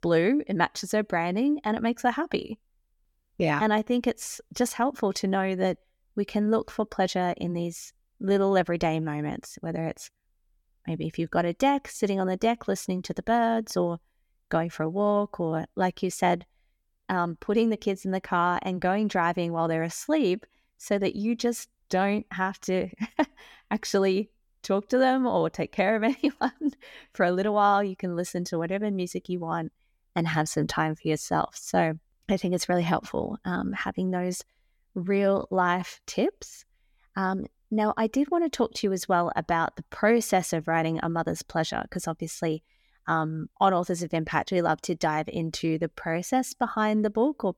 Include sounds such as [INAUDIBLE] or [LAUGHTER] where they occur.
it matches her branding, and it makes her happy. Yeah. And I think it's just helpful to know that we can look for pleasure in these little everyday moments, whether it's maybe if you've got a deck, sitting on the deck listening to the birds, or going for a walk, or like you said, um, putting the kids in the car and going driving while they're asleep so that you just don't have to [LAUGHS] actually. Talk to them or take care of anyone for a little while. You can listen to whatever music you want and have some time for yourself. So I think it's really helpful um, having those real life tips. Um, now, I did want to talk to you as well about the process of writing A Mother's Pleasure, because obviously, um, on Authors of Impact, we love to dive into the process behind the book or